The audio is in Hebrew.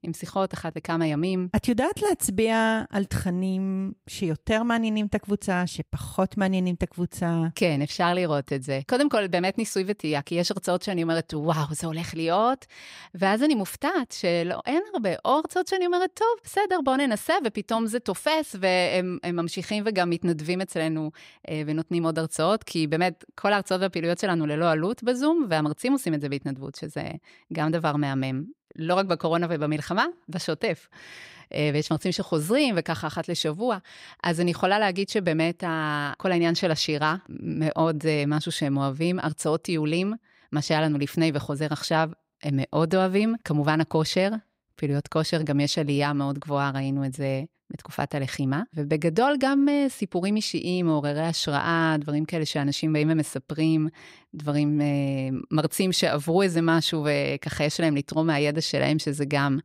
עם שיחות אחת לכמה ימים. את יודעת להצביע על תכנים שיותר מעניינים את הקבוצה, שפחות מעניינים את הקבוצה? כן, אפשר לראות את זה. קודם כול, באמת ניסוי ותהיה, כי יש הרצאות שאני אומרת, וואו, זה הולך להיות. ואז אני מופתעת, שלא, אין הרבה. או הרצאות שאני אומרת, טוב, בסדר, וגם מתנדבים אצלנו ונותנים עוד הרצאות, כי באמת כל ההרצאות והפעילויות שלנו ללא עלות בזום, והמרצים עושים את זה בהתנדבות, שזה גם דבר מהמם, לא רק בקורונה ובמלחמה, בשוטף. ויש מרצים שחוזרים וככה אחת לשבוע. אז אני יכולה להגיד שבאמת כל העניין של השירה, מאוד משהו שהם אוהבים, הרצאות טיולים, מה שהיה לנו לפני וחוזר עכשיו, הם מאוד אוהבים, כמובן הכושר. פעילויות כושר, גם יש עלייה מאוד גבוהה, ראינו את זה בתקופת הלחימה. ובגדול גם סיפורים אישיים, מעוררי השראה, דברים כאלה שאנשים באים ומספרים, דברים, אה, מרצים שעברו איזה משהו וככה יש להם לתרום מהידע שלהם, שזה גם